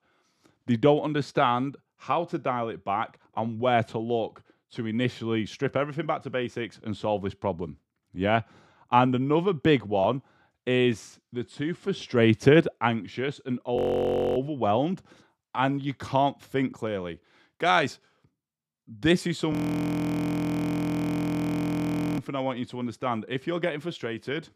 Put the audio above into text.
They don't understand how to dial it back and where to look to initially strip everything back to basics and solve this problem yeah and another big one is the too frustrated anxious and overwhelmed and you can't think clearly guys this is something i want you to understand if you're getting frustrated